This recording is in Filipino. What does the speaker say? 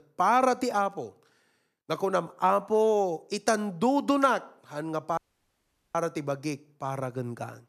para ti Apo. Nakunam, Apo, itandudunat han nga para ti bagik, para gan